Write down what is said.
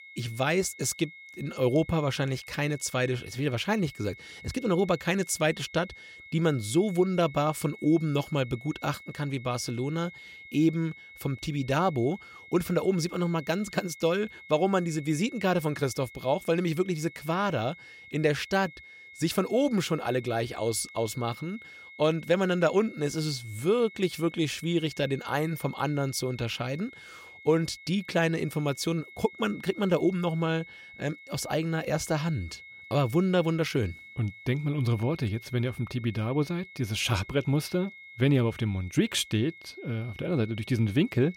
ich weiß es gibt in Europa wahrscheinlich keine zweite, es wird wahrscheinlich gesagt, es gibt in Europa keine zweite Stadt, die man so wunderbar von oben nochmal begutachten kann wie Barcelona, eben vom Tibidabo und von da oben sieht man nochmal ganz, ganz doll, warum man diese Visitenkarte von Christoph braucht, weil nämlich wirklich diese Quader in der Stadt sich von oben schon alle gleich aus, ausmachen und wenn man dann da unten ist, ist es wirklich, wirklich schwierig, da den einen vom anderen zu unterscheiden und die kleine Information guckt man, kriegt man da oben nochmal ähm, aus eigener erster Hand. Aber wunder, wunderschön. Und denkt mal unsere Worte jetzt, wenn ihr auf dem Tibidabo seid, dieses Schachbrettmuster. Wenn ihr aber auf dem Mondrick steht, äh, auf der anderen Seite durch diesen Winkel,